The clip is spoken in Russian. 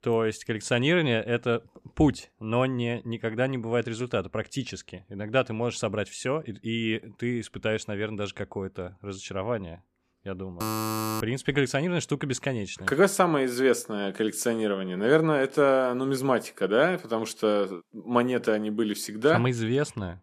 То есть коллекционирование это путь, но не, никогда не бывает результата, практически. Иногда ты можешь собрать все, и, и ты испытаешь, наверное, даже какое-то разочарование. Я думаю. В принципе, коллекционирование — штука бесконечная. Какое самое известное коллекционирование? Наверное, это нумизматика, да? Потому что монеты они были всегда. Самое известное.